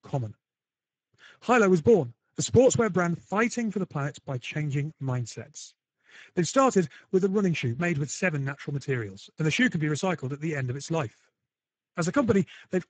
common hilo was born a sportswear brand fighting for the planet by changing mindsets they've started with a running shoe made with seven natural materials and the shoe can be recycled at the end of its life as a company they've